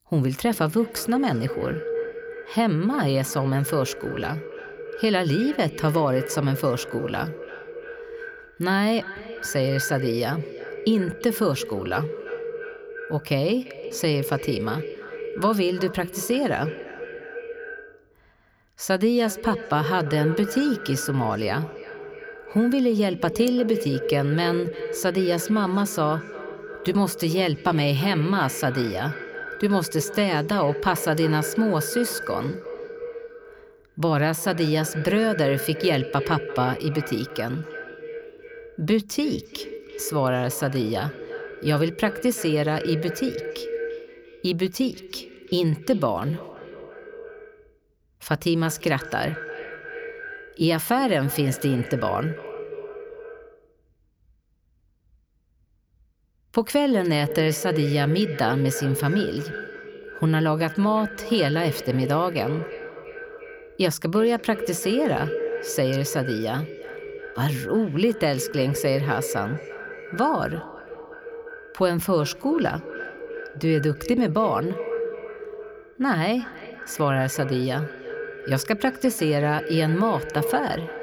Hon vill träffa vuxna människor. Hemma är som en förskola. Hela livet har varit som en förskola. Nej, säger Sadia. Inte förskola. Okej, okay, säger Fatima. Vad vill du praktisera? Sadias pappa hade en butik i Somalia. Hon ville hjälpa till i butiken men Sadias mamma sa, du måste hjälpa mig hemma, Sadia. Du måste städa och passa dina småsyskon. Bara Sadias bröder fick hjälpa pappa i butiken. Butik, svarar Sadia. Jag vill praktisera i butik. I butik, inte barn. Fatima skrattar. I affären finns det inte barn. På kvällen äter Sadia middag med sin familj. Hon har lagat mat hela eftermiddagen. Jag ska börja praktisera, säger Sadia. Vad roligt, älskling, säger Hassan. Var? På en förskola? Du är duktig med barn. Nej, svarar Sadia. Jag ska praktisera i en mataffär.